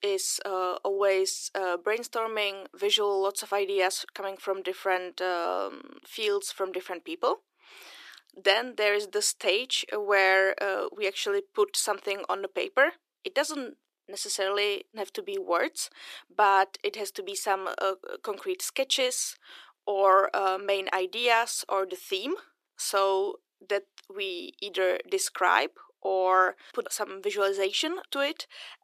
is uh, always uh, brainstorming visual lots of ideas coming from different um, fields from different people then there is the stage where uh, we actually put something on the paper it doesn't necessarily have to be words but it has to be some uh, concrete sketches or uh, main ideas or the theme so that we either describe or put some visualization to it.